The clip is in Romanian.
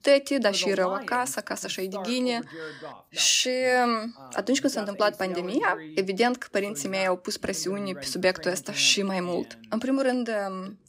tete, dar și rău acasă, acasă așa e de ghine. Și atunci când s-a întâmplat pandemia, evident că părinții mei au pus presiuni pe subiectul ăsta și mai mult. În primul rând,